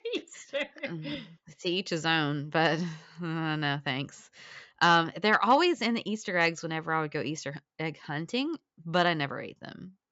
to each his own, but uh, no thanks. Um, they're always in the Easter eggs whenever I would go Easter egg hunting, but I never ate them.